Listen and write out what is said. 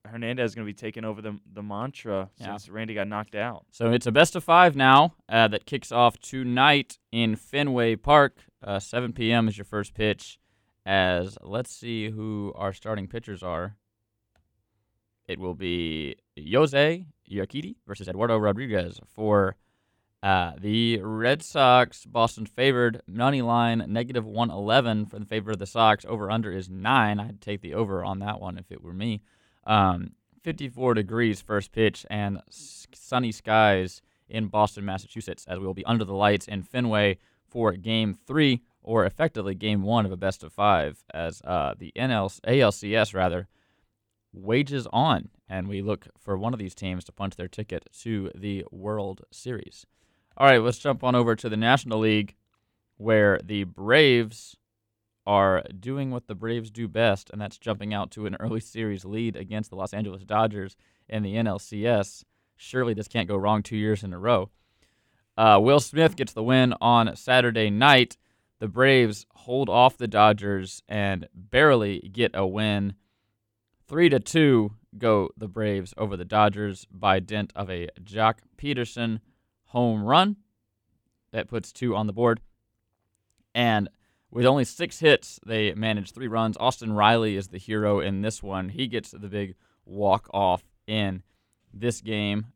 Hernandez is going to be taking over the, the mantra yeah. since Randy got knocked out. So it's a best of five now uh, that kicks off tonight in Fenway Park. Uh, 7 p.m. is your first pitch. As let's see who our starting pitchers are. It will be Jose Yarkidi versus Eduardo Rodriguez for uh, the Red Sox. Boston favored. Money line negative 111 for the favor of the Sox. Over under is nine. I'd take the over on that one if it were me. Um, 54 degrees first pitch and sunny skies in Boston, Massachusetts. As we will be under the lights in Fenway for game three. Or, effectively, game one of a best of five as uh, the NLC, ALCS rather, wages on. And we look for one of these teams to punch their ticket to the World Series. All right, let's jump on over to the National League where the Braves are doing what the Braves do best, and that's jumping out to an early series lead against the Los Angeles Dodgers in the NLCS. Surely this can't go wrong two years in a row. Uh, Will Smith gets the win on Saturday night the braves hold off the dodgers and barely get a win three to two go the braves over the dodgers by dint of a jock peterson home run that puts two on the board and with only six hits they manage three runs austin riley is the hero in this one he gets the big walk-off in this game